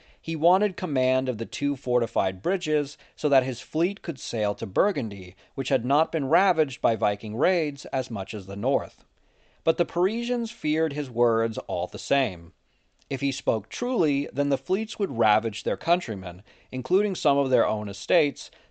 he wanted command of the two fortified bridges so that his fleet could sail to burgundy which had not been ravaged by viking raids as much as the north but the parisians feared his words all the same if he spoke truly then the fleets would ravage their countrymen including some of their own estates